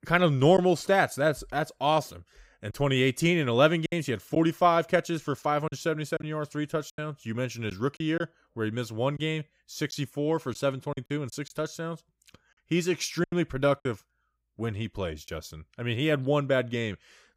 kind of normal stats. That's that's awesome. In 2018, in 11 games, he had 45 catches for 577 yards, three touchdowns. You mentioned his rookie year where he missed one game, 64 for 722 and six touchdowns. He's extremely productive when he plays, Justin. I mean, he had one bad game.